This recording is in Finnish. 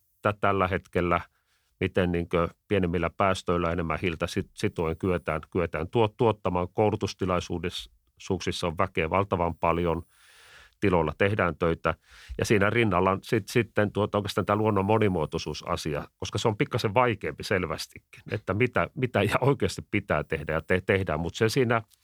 tällä hetkellä, miten niin pienemmillä päästöillä enemmän hiiltä sitoin kyetään, kyetään tuottamaan, koulutustilaisuuksissa on väkeä valtavan paljon tiloilla tehdään töitä ja siinä rinnalla on sit, sitten sit tuota oikeastaan tämä luonnon monimuotoisuusasia, koska se on pikkasen vaikeampi selvästikin, että mitä, mitä ihan oikeasti pitää tehdä ja te, tehdään, mutta